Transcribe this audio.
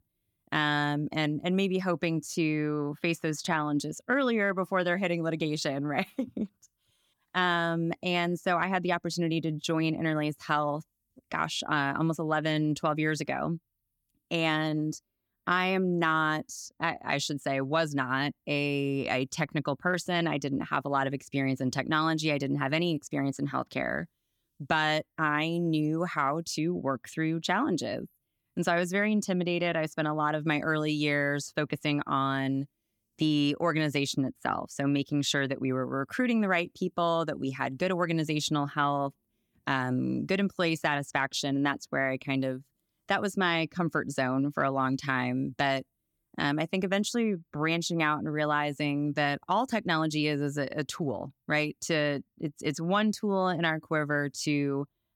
um, and, and maybe hoping to face those challenges earlier before they're hitting litigation, right? um, and so i had the opportunity to join interlaced health. Gosh, uh, almost 11, 12 years ago. And I am not, I, I should say, was not a, a technical person. I didn't have a lot of experience in technology. I didn't have any experience in healthcare, but I knew how to work through challenges. And so I was very intimidated. I spent a lot of my early years focusing on the organization itself. So making sure that we were recruiting the right people, that we had good organizational health. Um, good employee satisfaction, and that's where I kind of that was my comfort zone for a long time. But um, I think eventually branching out and realizing that all technology is is a, a tool, right? To it's it's one tool in our quiver to